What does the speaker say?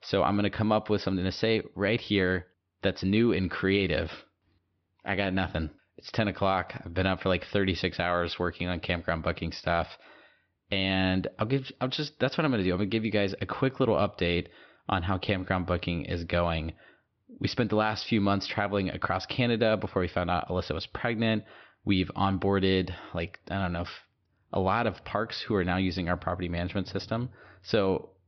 So I'm going to come up with something to say right here that's new and creative. I got nothing. It's ten o'clock. I've been out for like thirty six hours working on campground booking stuff. And I'll give, you, I'll just, that's what I'm going to do. I'm going to give you guys a quick little update on how campground booking is going. We spent the last few months traveling across Canada before we found out Alyssa was pregnant. We've onboarded like, I don't know, a lot of parks who are now using our property management system. So.